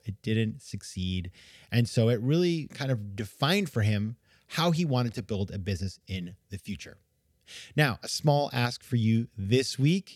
It didn't succeed. And so it really kind of defined for him how he wanted to build a business in the future. Now, a small ask for you this week